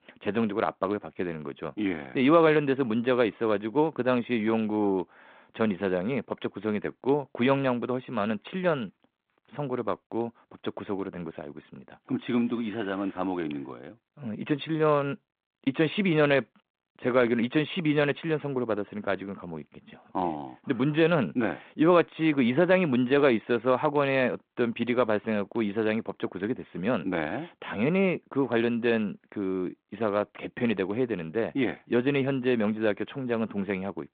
재정적으로 압박을 받게 되는 거죠. 예. 이와 관련돼서 문제가 있어가지고 그 당시에 유영구 전 이사장이 법적 구성이 됐고 구형량부도 훨씬 많은 7년 선고를 받고 법적 구속으로 된 것을 알고 있습니다. 그럼 지금도 이사장은 감옥에 있는 거예요? 2007년 2012년에 제가 알기로는 2012년에 7년 선고를 받았으니까 아직은 감옥에 있겠죠. 그런데 어. 네. 문제는 네. 이와 같이 그 이사장이 문제가 있어서 학원에 어떤 비리가 발생했고 이사장이 법적 구속이 됐으면 네. 당연히 그 관련된 그 이사가 개편이 되고 해야 되는데 예. 여전히 현재 명지대학교 총장은 동생이 하고